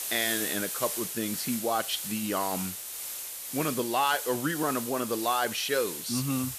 and and a couple of things he watched the um one of the live a rerun of one of the live shows